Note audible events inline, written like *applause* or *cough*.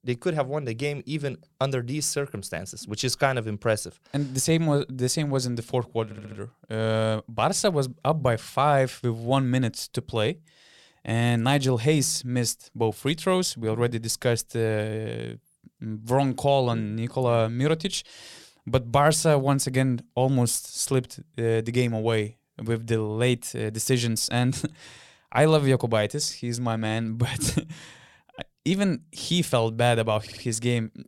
They could have won the game even under these circumstances, which is kind of impressive. And the same was the same was in the fourth quarter. Uh, Barça was up by five with one minute to play, and Nigel Hayes missed both free throws. We already discussed the uh, wrong call on Nikola Mirotic. but Barça once again almost slipped uh, the game away with the late uh, decisions. And *laughs* I love Jokobaitis. he's my man, but. *laughs* Even he felt bad about his game